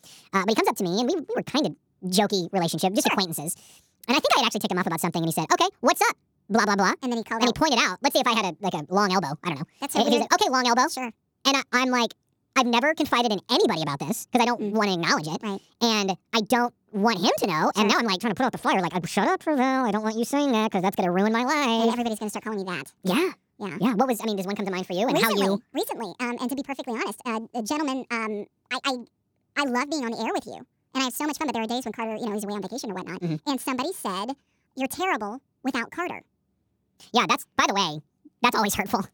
Uh, but he comes up to me, and we we were kind of jokey relationship, just sure. acquaintances. And I think I had actually ticked him off about something. And he said, "Okay, what's up?" Blah blah blah, and then he called and out. and he pointed out. Let's see if I had a like a long elbow. I don't know. That's so it, weird. He's like, okay, long elbow. Sure. And I, I'm like, I've never confided in anybody about this because I don't mm. want to acknowledge it. Right. And I don't want him to know. Sure. And now I'm like trying to put out the fire. Like, shut up, Ravel. I don't want you saying that because that's gonna ruin my life. And everybody's gonna start calling me that. Yeah. Yeah, yeah. What was I mean? Does one come to mind for you and recently, how you recently? Um, and to be perfectly honest, uh, a gentleman, um, I, I, I love being on the air with you, and I have so much fun. But there are days when Carter, you know, he's away on vacation or whatnot, mm-hmm. and somebody said, "You're terrible without Carter." Yeah, that's by the way. That's always hurtful.